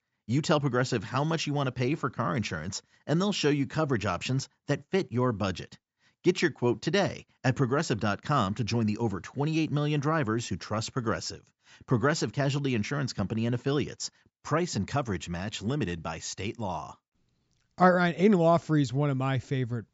You tell Progressive how much you want to pay for car insurance, and they'll show you coverage options that fit your budget. Get your quote today at progressive.com to join the over 28 million drivers who trust Progressive. Progressive Casualty Insurance Company and Affiliates. Price and coverage match limited by state law. All right, Ryan. Aiden Lawfrey is one of my favorite